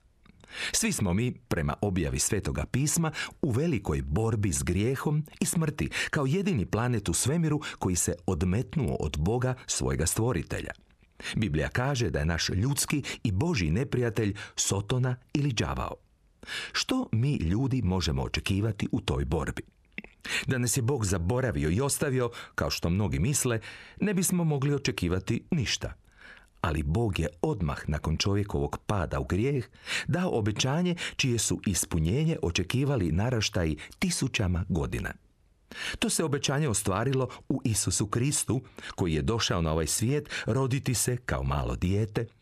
Svi smo mi, prema objavi Svetoga pisma, u velikoj borbi s grijehom i smrti, kao jedini planet u svemiru koji se odmetnuo od Boga svojega stvoritelja. Biblija kaže da je naš ljudski i Boži neprijatelj Sotona ili Džavao. Što mi ljudi možemo očekivati u toj borbi? Da nas je Bog zaboravio i ostavio, kao što mnogi misle, ne bismo mogli očekivati ništa. Ali Bog je odmah nakon čovjekovog pada u grijeh dao obećanje čije su ispunjenje očekivali naraštaji tisućama godina. To se obećanje ostvarilo u Isusu Kristu, koji je došao na ovaj svijet roditi se kao malo dijete,